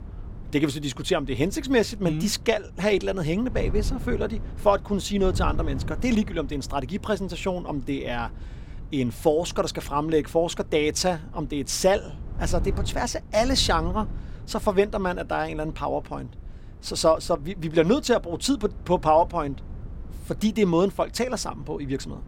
det kan vi så diskutere, om det er hensigtsmæssigt, men mm. de skal have et eller andet hængende bagved, så føler de, for at kunne sige noget til andre mennesker. Det er ligegyldigt, om det er en strategipræsentation, om det er en forsker, der skal fremlægge forskerdata, om det er et salg. Altså, det er på tværs af alle genrer, så forventer man, at der er en eller anden PowerPoint. Så, så, så vi, vi bliver nødt til at bruge tid på, på PowerPoint fordi det er måden, folk taler sammen på i virksomheder.